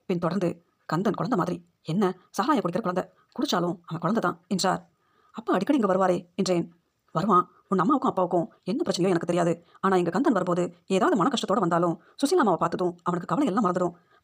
பின் தொடர்ந்து கந்தன் குழந்த மாதிரி என்ன சாராயம் குடிக்கிற குழந்த குடித்தாலும் அவன் குழந்த தான் என்றார் அப்பா அடிக்கடி இங்கே வருவாரே என்றேன் வருவான் உன் அம்மாவுக்கும் அப்பாவுக்கும் என்ன பிரச்சனையோ எனக்கு தெரியாது ஆனால் எங்கள் கந்தன் வரும்போது ஏதாவது மன கஷ்டத்தோடு வந்தாலும் சுசீல அம்மாவை பார்த்ததும் அவனுக்கு கவலை எல்லாம் மறந்துடும்